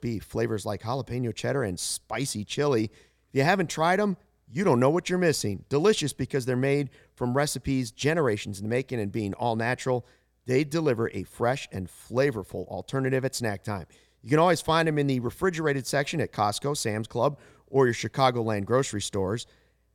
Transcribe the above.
beef flavors like jalapeno cheddar and spicy chili. If you haven't tried them, you don't know what you're missing. Delicious because they're made from recipes generations in the making and being all natural, they deliver a fresh and flavorful alternative at snack time. You can always find them in the refrigerated section at Costco, Sam's Club, or your Chicago Land grocery stores.